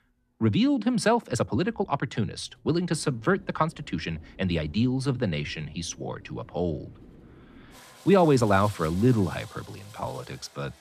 revealed himself as a political opportunist willing to subvert the Constitution and the ideals of the nation he swore to uphold. We always allow for a little hyperbole in politics, but